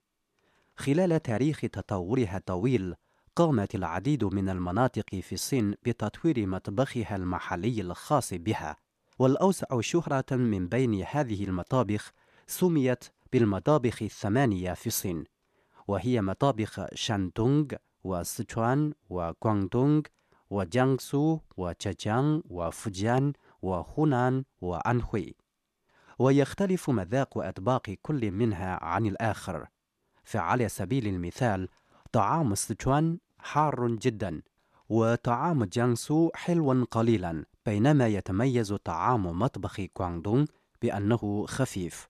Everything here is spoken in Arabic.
خلال تاريخ تطورها الطويل قامت العديد من المناطق في الصين بتطوير مطبخها المحلي الخاص بها والأوسع شهرة من بين هذه المطابخ سميت بالمطابخ الثمانية في الصين وهي مطابخ شاندونغ وسيتشوان وكواندونغ وجانغسو وتشاجان وفوجيان وهونان وأنخوي ويختلف مذاق أطباق كل منها عن الآخر فعلى سبيل المثال طعام سيتشوان حار جدا وطعام جانغسو حلو قليلا بينما يتميز طعام مطبخ كواندونغ بأنه خفيف